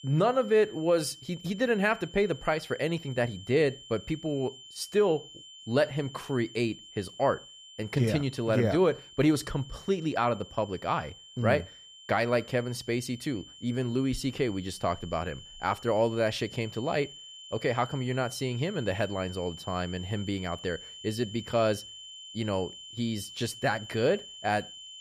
None of it was he he didn't have to pay the price for anything that he did but people still let him create his art and continue yeah, to let yeah. him do it but he was completely out of the public eye mm-hmm. right guy like Kevin Spacey too even Louis CK we just talked about him after all of that shit came to light okay how come you're not seeing him in the headlines all the time and him being out there is it because you know he's just that good at